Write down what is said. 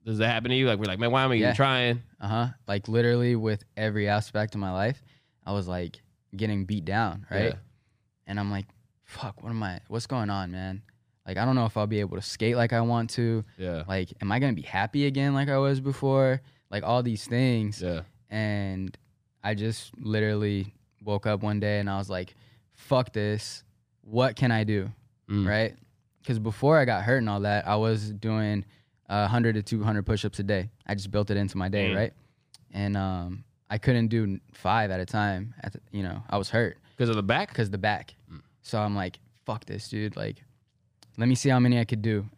does that happen to you? Like, we're like, man, why am I yeah. even trying? Uh huh. Like, literally, with every aspect of my life, I was like getting beat down, right? Yeah. And I'm like, fuck, what am I, what's going on, man? Like, I don't know if I'll be able to skate like I want to. Yeah. Like, am I going to be happy again like I was before? Like, all these things. Yeah. And I just literally woke up one day and I was like, fuck this. What can I do? Mm. Right. Because before I got hurt and all that, I was doing. Uh, hundred to two hundred pushups a day. I just built it into my day, Dang. right? And um I couldn't do five at a time. At the, you know, I was hurt because of the back. Because the back. Mm. So I'm like, fuck this, dude. Like, let me see how many I could do.